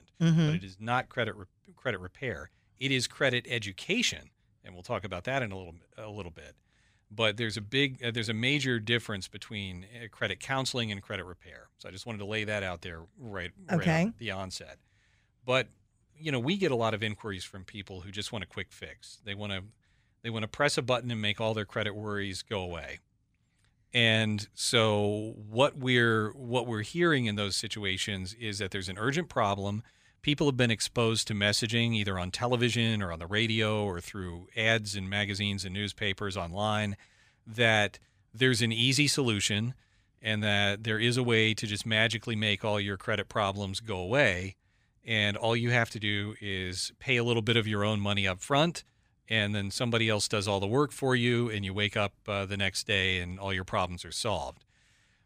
Mm-hmm. But it is not credit re- credit repair. It is credit education, and we'll talk about that in a little a little bit. But there's a big uh, there's a major difference between uh, credit counseling and credit repair. So I just wanted to lay that out there right at okay. right on the onset, but. You know, we get a lot of inquiries from people who just want a quick fix. They wanna they want to press a button and make all their credit worries go away. And so what we're what we're hearing in those situations is that there's an urgent problem. People have been exposed to messaging either on television or on the radio or through ads and magazines and newspapers online, that there's an easy solution and that there is a way to just magically make all your credit problems go away and all you have to do is pay a little bit of your own money up front and then somebody else does all the work for you and you wake up uh, the next day and all your problems are solved